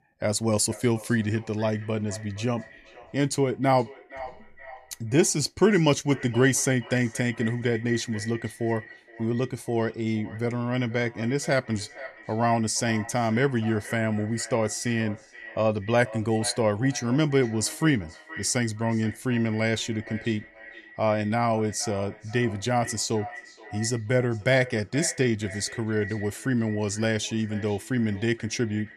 as well. So, feel free to hit the like button as we jump into it. Now, this is pretty much what the Great Saint think tank and who that nation was looking for. We were looking for a veteran running back, and this happens around the same time every year, fam, when we start seeing uh, the black and gold star reach. Remember, it was Freeman. The Saints brought in Freeman last year to compete, uh, and now it's uh, David Johnson. So He's a better back at this stage of his career than what Freeman was last year, even though Freeman did contribute.